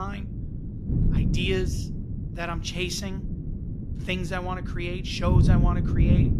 ideas that I'm chasing, things I want to create, shows I want to create,